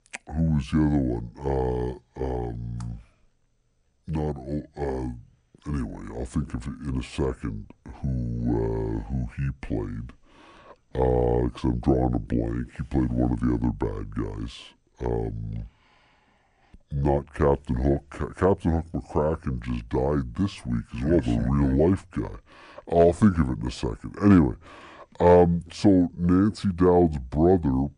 who was the other one? Uh, um, not uh, anyway. I'll think of it in a second who uh, who he played because uh, I am drawing a blank. He played one of the other bad guys, um, not Captain Hook. Captain Hook McCracken just died this week as yes, well, the real did. life guy. I'll think of it in a second. Anyway, um, so Nancy Dowd's brother